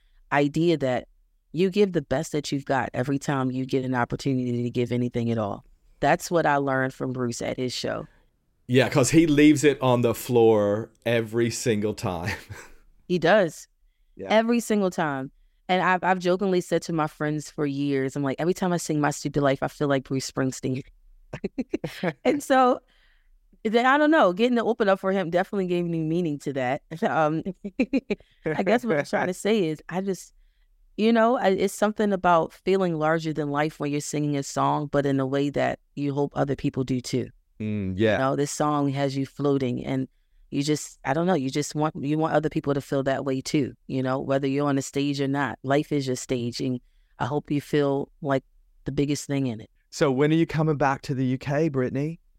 idea that you give the best that you've got every time you get an opportunity to give anything at all. That's what I learned from Bruce at his show. Yeah, because he leaves it on the floor every single time. He does yeah. every single time, and I've I've jokingly said to my friends for years, I'm like, every time I sing my stupid life, I feel like Bruce Springsteen, and so then i don't know getting to open up for him definitely gave me meaning to that um i guess what i'm trying to say is i just you know it's something about feeling larger than life when you're singing a song but in a way that you hope other people do too mm, yeah you know, this song has you floating and you just i don't know you just want you want other people to feel that way too you know whether you're on a stage or not life is your stage And i hope you feel like the biggest thing in it. so when are you coming back to the uk brittany